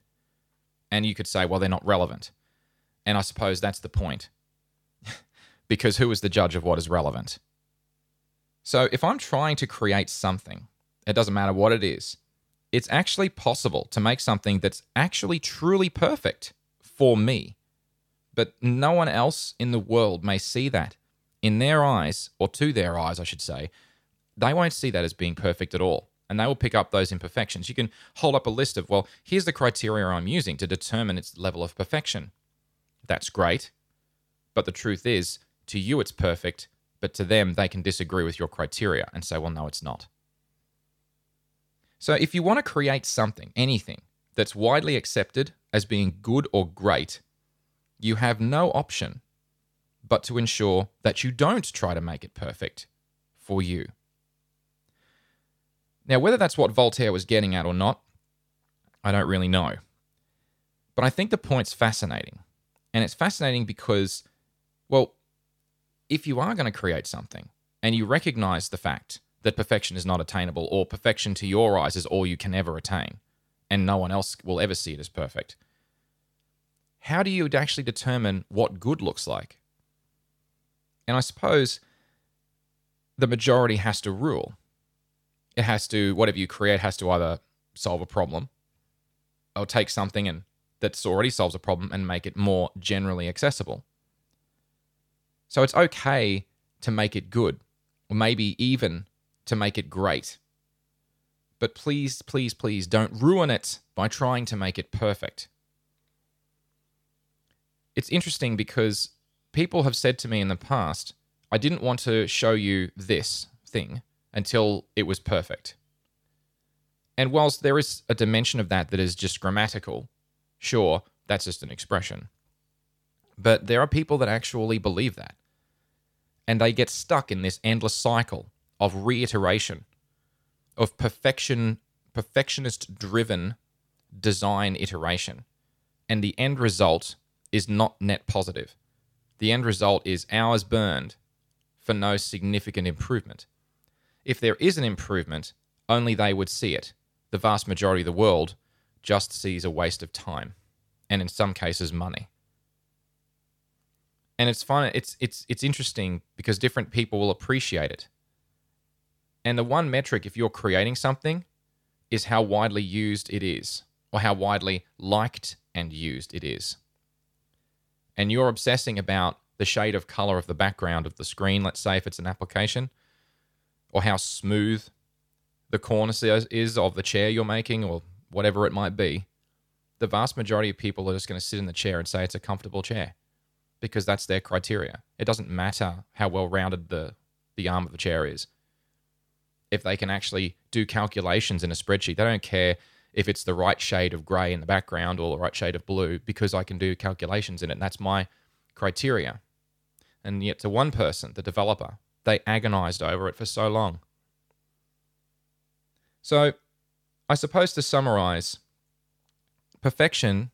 And you could say, well, they're not relevant. And I suppose that's the point. because who is the judge of what is relevant? So if I'm trying to create something, it doesn't matter what it is, it's actually possible to make something that's actually truly perfect for me. But no one else in the world may see that in their eyes, or to their eyes, I should say, they won't see that as being perfect at all. And they will pick up those imperfections. You can hold up a list of, well, here's the criteria I'm using to determine its level of perfection. That's great. But the truth is, to you, it's perfect. But to them, they can disagree with your criteria and say, well, no, it's not. So if you want to create something, anything that's widely accepted as being good or great, you have no option but to ensure that you don't try to make it perfect for you. Now, whether that's what Voltaire was getting at or not, I don't really know. But I think the point's fascinating. And it's fascinating because, well, if you are going to create something and you recognize the fact that perfection is not attainable, or perfection to your eyes is all you can ever attain, and no one else will ever see it as perfect, how do you actually determine what good looks like? And I suppose the majority has to rule it has to whatever you create has to either solve a problem or take something and that's already solves a problem and make it more generally accessible so it's okay to make it good or maybe even to make it great but please please please don't ruin it by trying to make it perfect it's interesting because people have said to me in the past i didn't want to show you this thing until it was perfect. And whilst there is a dimension of that that is just grammatical, sure that's just an expression. But there are people that actually believe that and they get stuck in this endless cycle of reiteration of perfection perfectionist driven design iteration. And the end result is not net positive. The end result is hours burned for no significant improvement if there is an improvement only they would see it the vast majority of the world just sees a waste of time and in some cases money and it's, fun. it's it's it's interesting because different people will appreciate it and the one metric if you're creating something is how widely used it is or how widely liked and used it is and you're obsessing about the shade of color of the background of the screen let's say if it's an application or how smooth the cornice is of the chair you're making, or whatever it might be, the vast majority of people are just going to sit in the chair and say it's a comfortable chair. Because that's their criteria. It doesn't matter how well rounded the the arm of the chair is. If they can actually do calculations in a spreadsheet, they don't care if it's the right shade of gray in the background or the right shade of blue, because I can do calculations in it. And that's my criteria. And yet to one person, the developer, they agonized over it for so long so i suppose to summarize perfection